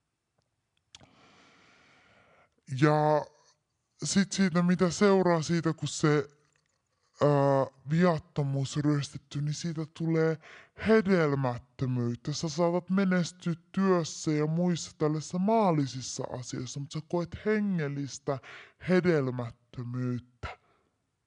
Ja sitten siitä, mitä seuraa siitä, kun se uh, viattomuus ryöstetty, niin siitä tulee hedelmättömyyttä. Sä saatat menestyä työssä ja muissa tällaisissa maalisissa asioissa, mutta sä koet hengellistä hedelmättömyyttä.